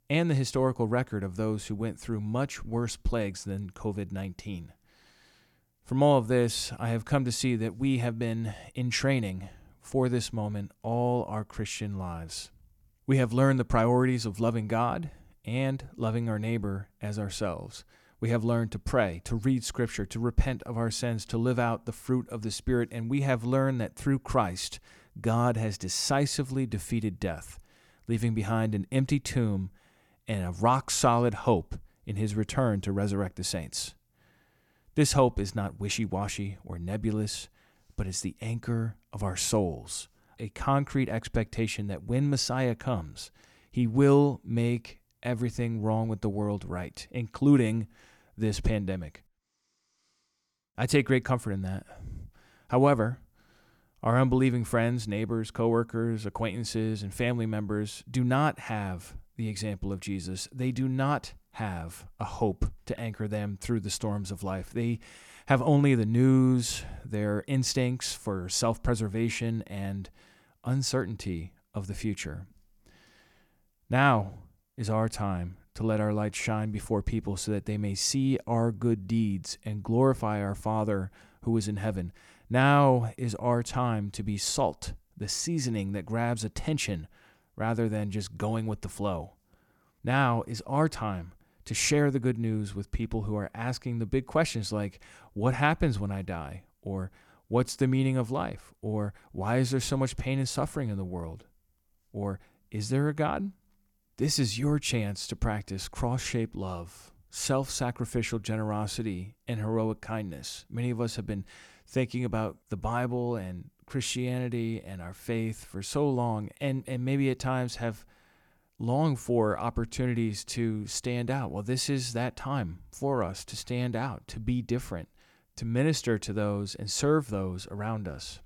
and the historical record of those who went through much worse plagues than COVID 19. From all of this, I have come to see that we have been in training for this moment all our Christian lives. We have learned the priorities of loving God. And loving our neighbor as ourselves. We have learned to pray, to read scripture, to repent of our sins, to live out the fruit of the Spirit, and we have learned that through Christ, God has decisively defeated death, leaving behind an empty tomb and a rock solid hope in his return to resurrect the saints. This hope is not wishy washy or nebulous, but is the anchor of our souls, a concrete expectation that when Messiah comes, he will make everything wrong with the world right including this pandemic i take great comfort in that however our unbelieving friends neighbors coworkers acquaintances and family members do not have the example of jesus they do not have a hope to anchor them through the storms of life they have only the news their instincts for self-preservation and uncertainty of the future now is our time to let our light shine before people so that they may see our good deeds and glorify our Father who is in heaven. Now is our time to be salt, the seasoning that grabs attention rather than just going with the flow. Now is our time to share the good news with people who are asking the big questions like, What happens when I die? Or, What's the meaning of life? Or, Why is there so much pain and suffering in the world? Or, Is there a God? This is your chance to practice cross shaped love, self sacrificial generosity, and heroic kindness. Many of us have been thinking about the Bible and Christianity and our faith for so long, and, and maybe at times have longed for opportunities to stand out. Well, this is that time for us to stand out, to be different, to minister to those and serve those around us.